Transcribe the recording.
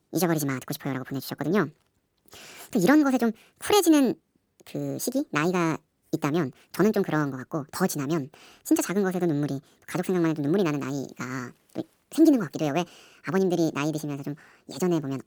잊어버리지 마 듣고 싶어요라고 보내주셨거든요. 또 이런 것에 좀 쿨해지는 그 시기 나이가 있다면. 저는 좀 그런 것 같고, 더 지나면, 진짜 작은 것에도 눈물이, 가족 생각만 해도 눈물이 나는 나이가 또 생기는 것 같기도 해요. 왜 아버님들이 나이 드시면서 좀 예전에 보면